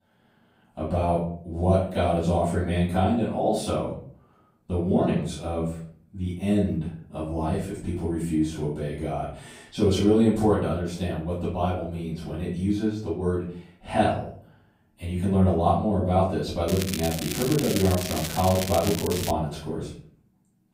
about what God is offering mankind and also the warnings of the end of life if people refuse to obey God. So it's really important to understand what the Bible means when it uses the word hell. And you can learn a lot more about this by looking at the Herbert W Armstrong College Bible Correspondence course.